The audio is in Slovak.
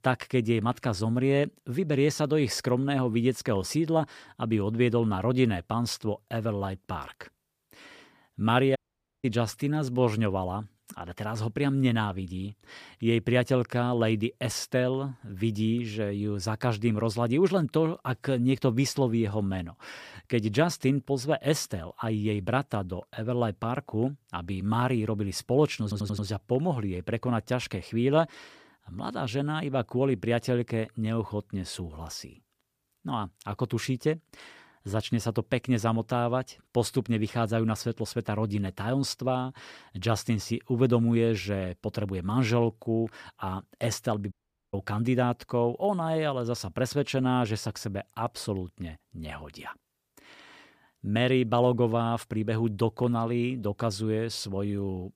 tak, keď jej matka zomrie, vyberie sa do ich skromného videckého sídla, aby odviedol na rodinné panstvo Everlight Park. Maria kedysi Justina zbožňovala, a teraz ho priam nenávidí. Jej priateľka Lady Estelle vidí, že ju za každým rozladí už len to, ak niekto vysloví jeho meno. Keď Justin pozve Estelle a jej brata do Everly Parku, aby mari robili spoločnosť a pomohli jej prekonať ťažké chvíle, mladá žena iba kvôli priateľke neochotne súhlasí. No a ako tušíte? Začne sa to pekne zamotávať. Postupne vychádzajú na svetlo sveta rodinné tajomstvá. Justin si uvedomuje, že potrebuje manželku a Estelle by dobrou kandidátkou. Ona je, ale zasa presvedčená, že sa k sebe absolútne nehodia. Mary Balogová v príbehu dokonali dokazuje svoju